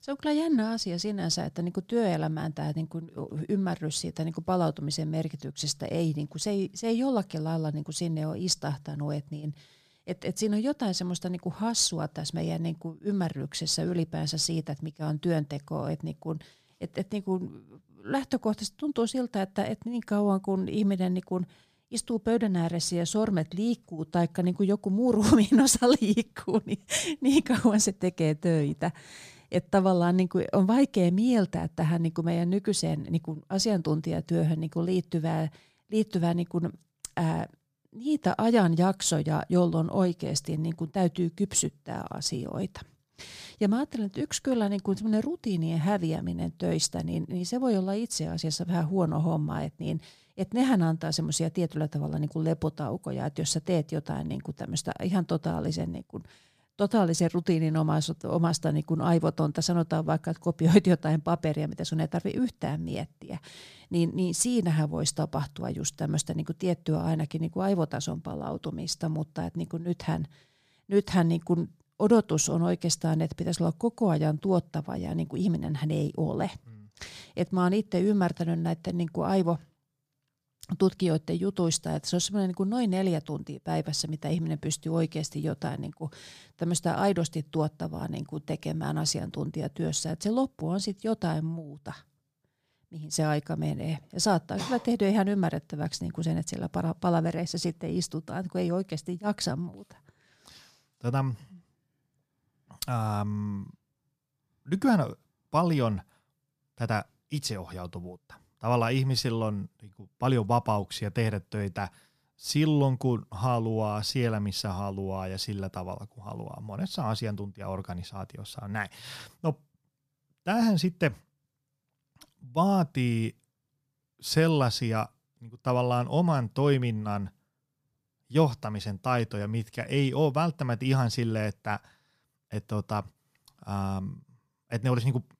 Se on kyllä jännä asia sinänsä, että niin kuin työelämään tämä niin kuin ymmärrys siitä niin kuin palautumisen merkityksestä ei, niin kuin, se ei, se ei, jollakin lailla niin sinne ole istahtanut. Et niin, siinä on jotain sellaista niinku hassua tässä meidän niin ymmärryksessä ylipäänsä siitä, että mikä on työnteko. Niin niin lähtökohtaisesti tuntuu siltä, että, että niin kauan kun ihminen... Niinku istuu pöydän ääressä ja sormet liikkuu, taikka niin joku muu ruumiin osa liikkuu, niin, niin kauan se tekee töitä. Että tavallaan niin kuin on vaikea mieltää tähän niin kuin meidän nykyiseen niin kuin asiantuntijatyöhön niin kuin liittyvää, liittyvää niin kuin, ää, niitä ajanjaksoja, jolloin oikeasti niin kuin täytyy kypsyttää asioita. Ja mä että yksi kyllä niin rutiinien häviäminen töistä, niin, niin se voi olla itse asiassa vähän huono homma. Että, niin, että nehän antaa semmoisia tietyllä tavalla niin kuin lepotaukoja, että jos sä teet jotain niin kuin ihan totaalisen... Niin kuin totaalisen rutiinin omasta, omasta niin kuin aivotonta sanotaan vaikka, että kopioit jotain paperia, mitä sun ei tarvi yhtään miettiä, niin, niin siinähän voisi tapahtua just tämmöistä niin tiettyä ainakin niin kuin aivotason palautumista, mutta että, niin kuin nythän, nythän niin kuin odotus on oikeastaan, että pitäisi olla koko ajan tuottava ja niin ihminen hän ei ole. Hmm. Olen itse ymmärtänyt näiden niin kuin aivo, tutkijoiden jutuista, että se on semmoinen niin noin neljä tuntia päivässä, mitä ihminen pystyy oikeasti jotain niin kuin aidosti tuottavaa niin kuin tekemään asiantuntijatyössä. Että se loppu on sitten jotain muuta, mihin se aika menee. Ja saattaa kyllä tehdä ihan ymmärrettäväksi niin kuin sen, että siellä pala- palavereissa sitten istutaan, kun ei oikeasti jaksa muuta. Tuota, ähm, nykyään on paljon tätä itseohjautuvuutta. Tavallaan ihmisillä on niin kuin, paljon vapauksia tehdä töitä silloin, kun haluaa, siellä missä haluaa ja sillä tavalla, kun haluaa. Monessa asiantuntijaorganisaatiossa on näin. No sitten vaatii sellaisia niin kuin, tavallaan oman toiminnan johtamisen taitoja, mitkä ei ole välttämättä ihan sille, että, että, että, ähm, että ne olisi niin